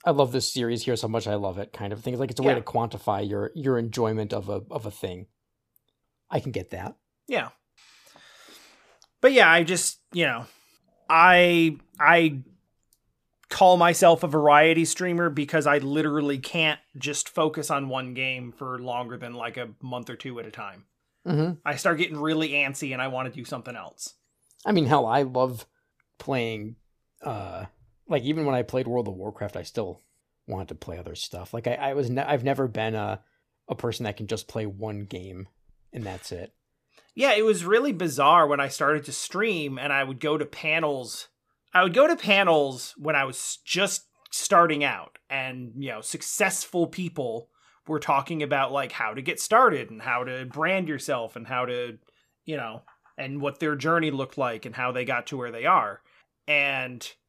I love this series here, so much I love it kind of thing like it's a yeah. way to quantify your your enjoyment of a of a thing I can get that, yeah but yeah i just you know i i call myself a variety streamer because i literally can't just focus on one game for longer than like a month or two at a time mm-hmm. i start getting really antsy and i want to do something else i mean hell i love playing uh like even when i played world of warcraft i still wanted to play other stuff like i, I was ne- i've never been a, a person that can just play one game and that's it yeah, it was really bizarre when I started to stream and I would go to panels. I would go to panels when I was just starting out and, you know, successful people were talking about like how to get started and how to brand yourself and how to, you know, and what their journey looked like and how they got to where they are. And